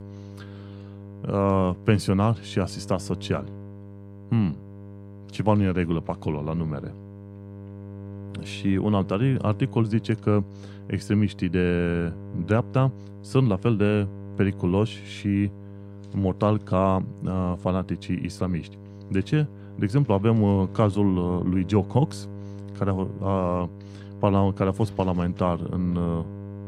pensionari și asistați sociali. Hmm. Ceva nu e în regulă pe acolo, la numere. Și un alt articol zice că extremiștii de dreapta sunt la fel de periculoși și mortali ca fanaticii islamiști. De ce? De exemplu, avem cazul lui Joe Cox, care a, a, care a fost parlamentar în